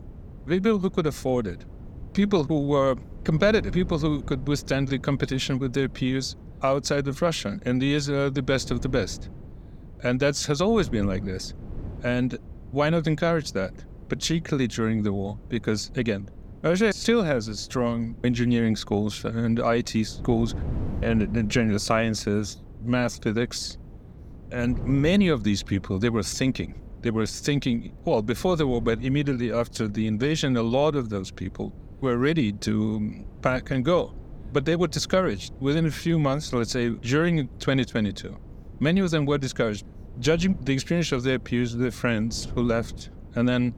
People who could afford it. People who were competitive, people who could withstand the competition with their peers. Outside of Russia, and these are uh, the best of the best, and that has always been like this. And why not encourage that, particularly during the war? Because again, Russia still has a strong engineering schools and IT schools, and, and general sciences, math, physics, and many of these people—they were thinking, they were thinking. Well, before the war, but immediately after the invasion, a lot of those people were ready to pack and go. But they were discouraged within a few months, let's say during 2022. Many of them were discouraged. Judging the experience of their peers, their friends who left and then